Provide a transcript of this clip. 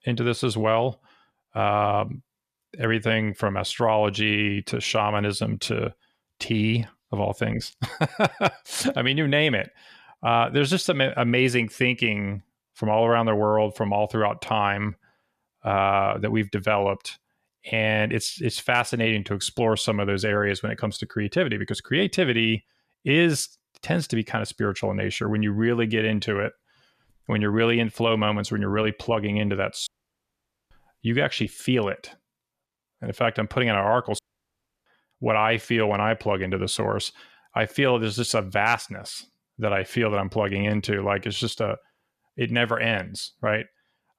into this as well. Um, everything from astrology to shamanism to tea of all things. I mean, you name it. Uh, there's just some amazing thinking from all around the world, from all throughout time, uh, that we've developed. And it's, it's fascinating to explore some of those areas when it comes to creativity, because creativity is tends to be kind of spiritual in nature when you really get into it when you're really in flow moments when you're really plugging into that you actually feel it and in fact I'm putting in an article what I feel when I plug into the source I feel there's just a vastness that I feel that I'm plugging into like it's just a it never ends right